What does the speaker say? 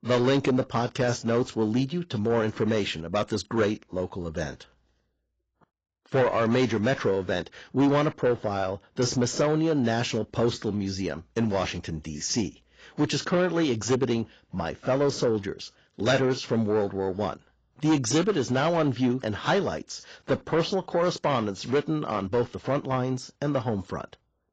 the link in the podcast notes will lead you to more information about this great local event for our major metro event, we want to profile the Smithsonian National Postal Museum in Washington, D.C., which is currently exhibiting My Fellow Soldiers Letters from World War I. The exhibit is now on view and highlights the personal correspondence written on both the front lines and the home front.